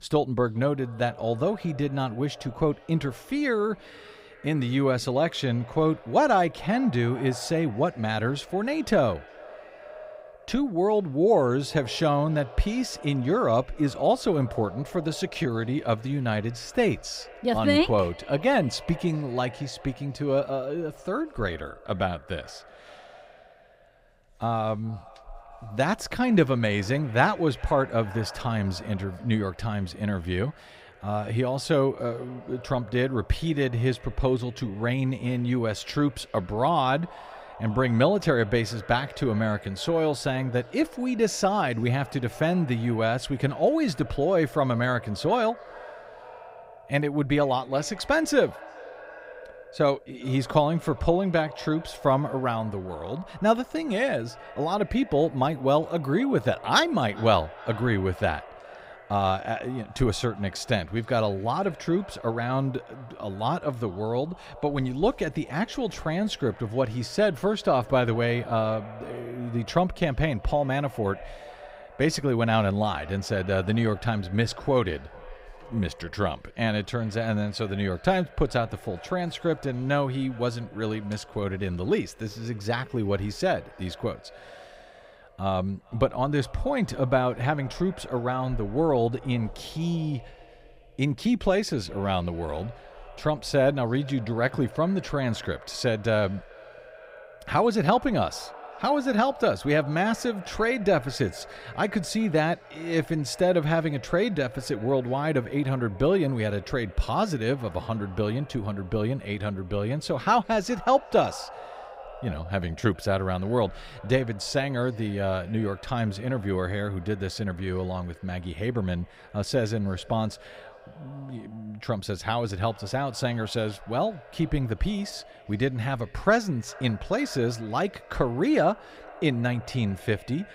Stoltenberg noted that although he did not wish to quote interfere in the US election, quote, what I can do is say what matters for NATO. Two world wars have shown that peace in Europe is also important for the security of the United States. You unquote. Think? Again, speaking like he's speaking to a, a, a third grader about this. Um, that's kind of amazing. That was part of this times interv- New York Times interview. Uh, he also, uh, Trump did, repeated his proposal to rein in U.S troops abroad and bring military bases back to American soil, saying that if we decide we have to defend the US, we can always deploy from American soil, and it would be a lot less expensive so he's calling for pulling back troops from around the world. now the thing is, a lot of people might well agree with that. i might well agree with that. Uh, to a certain extent, we've got a lot of troops around a lot of the world. but when you look at the actual transcript of what he said, first off, by the way, uh, the trump campaign, paul manafort, basically went out and lied and said uh, the new york times misquoted mr trump and it turns out and then so the new york times puts out the full transcript and no he wasn't really misquoted in the least this is exactly what he said these quotes um, but on this point about having troops around the world in key in key places around the world trump said and i'll read you directly from the transcript said um, how is it helping us How has it helped us? We have massive trade deficits. I could see that if instead of having a trade deficit worldwide of 800 billion, we had a trade positive of 100 billion, 200 billion, 800 billion. So, how has it helped us? You know, having troops out around the world. David Sanger, the uh, New York Times interviewer here who did this interview along with Maggie Haberman, uh, says in response, Trump says, How has it helped us out? Sanger says, Well, keeping the peace. We didn't have a presence in places like Korea in